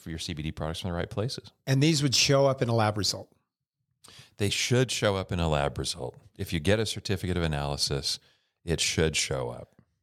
your cbd products from the right places. and these would show up in a lab result. they should show up in a lab result. if you get a certificate of analysis, it should show up.